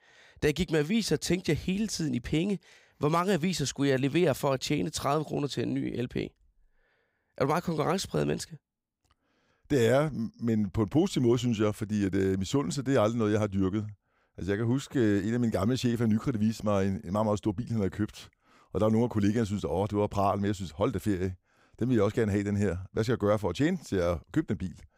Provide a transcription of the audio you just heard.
Da jeg gik med aviser, tænkte jeg hele tiden i penge. Hvor mange aviser skulle jeg levere for at tjene 30 kroner til en ny LP? Er du meget konkurrencepræget menneske? Det er, men på en positiv måde, synes jeg, fordi at, at misundelse, det er aldrig noget, jeg har dyrket. Altså, jeg kan huske, at en af mine gamle chefer, Nykredit, mig en, meget, meget stor bil, han havde købt. Og der var nogle af kollegaerne, der syntes, Åh, det var pral, men jeg synes, hold det ferie den vil jeg også gerne have den her. Hvad skal jeg gøre for at tjene til at købe den bil?